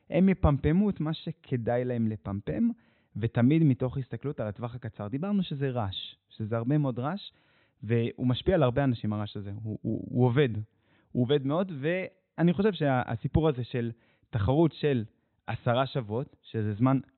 הם יפמפמו את מה שכדאי להם לפמפם. ותמיד מתוך הסתכלות על הטווח הקצר, דיברנו שזה רעש, שזה הרבה מאוד רעש, והוא משפיע על הרבה אנשים, הרעש הזה. הוא, הוא, הוא עובד, הוא עובד מאוד, ואני חושב שהסיפור הזה של תחרות של עשרה שבועות, שזה זמן